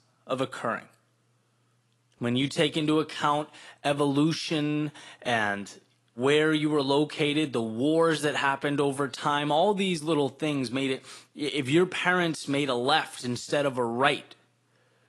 of occurring. When you take into account evolution and where you were located, the wars that happened over time, all these little things made it. If your parents made a left instead of a right